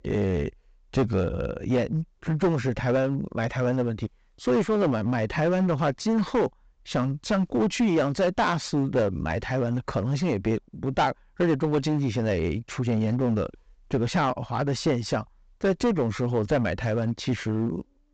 呃，这个严重视台湾买台湾的问题。所以说呢，买买台湾的话，今后想像过去一样再大肆的买台湾的可能性也别不大。而且中国经济现在也出现严重的这个下滑的现象，在这种时候再买台湾，其实